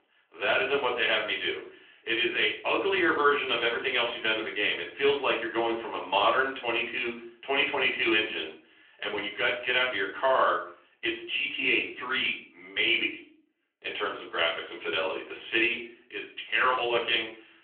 That isn't what they have me do. It is a uglier version of everything else you've done in the game. It feels like you're going from a modern 22, 2022 engine and when you get, get out into your car, it's GTA 3 maybe. In terms of graphics and fidelity, the city is terrible looking.